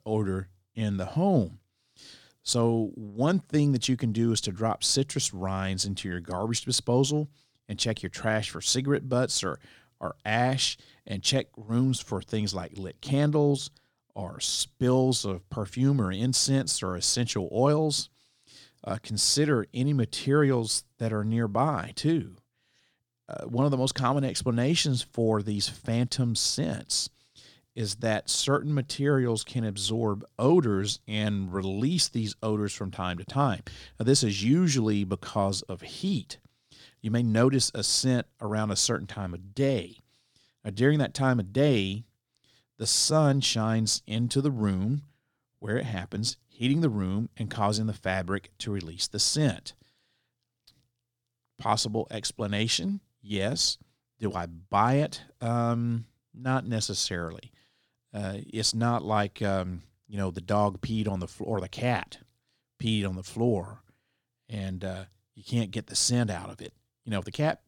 odor in the home. So, one thing that you can do is to drop citrus rinds into your garbage disposal and check your trash for cigarette butts or, or ash and check rooms for things like lit candles or spills of perfume or incense or essential oils. Uh, consider any materials that are nearby too. Uh, one of the most common explanations for these phantom scents. Is that certain materials can absorb odors and release these odors from time to time? Now, this is usually because of heat. You may notice a scent around a certain time of day. Now, during that time of day, the sun shines into the room where it happens, heating the room and causing the fabric to release the scent. Possible explanation? Yes. Do I buy it? Um, not necessarily. Uh, it's not like um, you know the dog peed on the floor, or the cat peed on the floor, and uh, you can't get the scent out of it. You know, if the cat